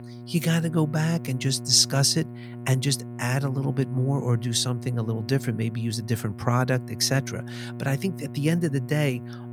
you gotta go back and just discuss it and just add a little bit more or do something a little different maybe use a different product etc but i think at the end of the day